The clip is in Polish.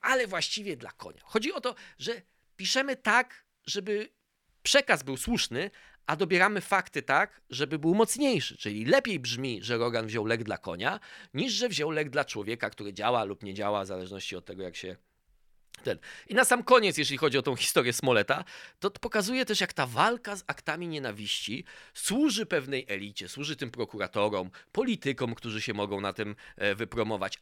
ale właściwie dla konia. Chodzi o to, że piszemy tak, żeby przekaz był słuszny, a dobieramy fakty tak, żeby był mocniejszy. Czyli lepiej brzmi, że Rogan wziął lek dla konia, niż że wziął lek dla człowieka, który działa lub nie działa, w zależności od tego, jak się. Ten. I na sam koniec, jeśli chodzi o tą historię Smoleta, to pokazuje też, jak ta walka z aktami nienawiści służy pewnej elicie, służy tym prokuratorom, politykom, którzy się mogą na tym e, wypromować,